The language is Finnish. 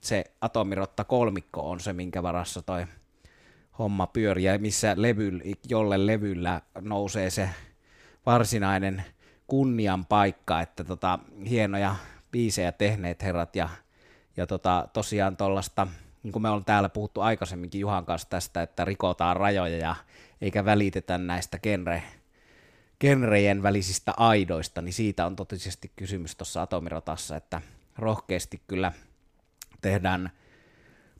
atomirotta kolmikko on se, minkä varassa toi homma pyörii missä levy, jolle levyllä nousee se varsinainen kunnian paikka, että tota, hienoja piisejä tehneet herrat ja, ja tota, tosiaan tuollaista, niin kuin me ollaan täällä puhuttu aikaisemminkin Juhan kanssa tästä, että rikotaan rajoja ja eikä välitetä näistä kenre genrejen välisistä aidoista, niin siitä on totisesti kysymys tuossa Atomirotassa, että rohkeasti kyllä tehdään